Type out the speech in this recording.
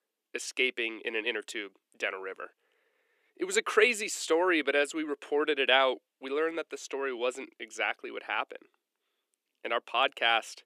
escaping in an inner tube down a river. It was a crazy story, but as we reported it out, we learned that the story wasn't exactly what happened. And our podcast,